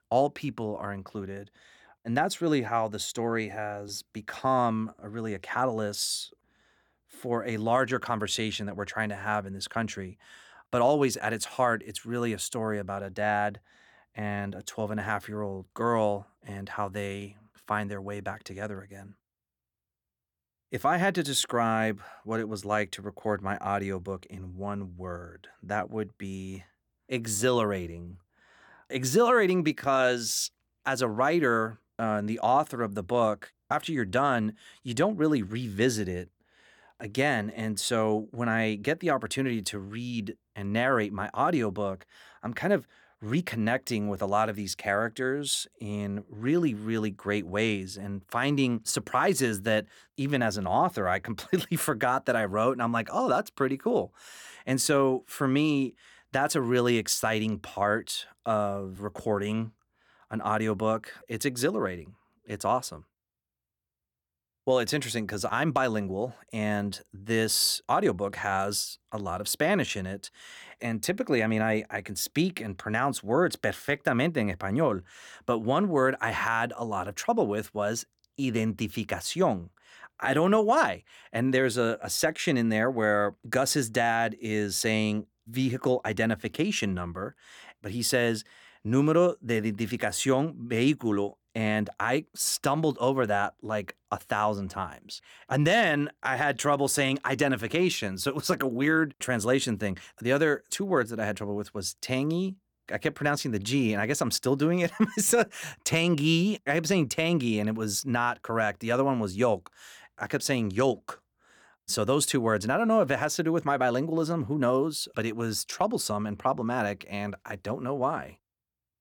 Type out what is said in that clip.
all people are included and that's really how the story has become a really a catalyst for a larger conversation that we're trying to have in this country. But always at its heart, it's really a story about a dad and a 12 and a half year old girl and how they find their way back together again. If I had to describe what it was like to record my audiobook in one word, that would be exhilarating. Exhilarating because as a writer and the author of the book, after you're done, you don't really revisit it. Again. And so when I get the opportunity to read and narrate my audiobook, I'm kind of reconnecting with a lot of these characters in really, really great ways and finding surprises that even as an author, I completely forgot that I wrote. And I'm like, oh, that's pretty cool. And so for me, that's a really exciting part of recording an audiobook. It's exhilarating, it's awesome. Well, it's interesting because I'm bilingual and this audiobook has a lot of Spanish in it. And typically, I mean, I, I can speak and pronounce words perfectamente en español. But one word I had a lot of trouble with was identificación. I don't know why. And there's a, a section in there where Gus's dad is saying vehicle identification number, but he says número de identificación vehículo. And I stumbled over that like a thousand times, and then I had trouble saying identification, so it was like a weird translation thing. The other two words that I had trouble with was tangy. I kept pronouncing the g, and I guess I'm still doing it. tangy. I kept saying tangy, and it was not correct. The other one was yolk. I kept saying yolk. So those two words, and I don't know if it has to do with my bilingualism. Who knows? But it was troublesome and problematic, and I don't know why.